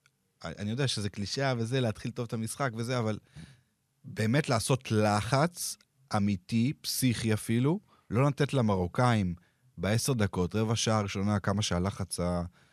אני יודע שזה קלישאה וזה, להתחיל טוב את המשחק וזה, אבל באמת לעשות לחץ אמיתי, פסיכי אפילו, לא לתת למרוקאים... בעשר דקות, רבע שעה הראשונה, כמה שהלחץ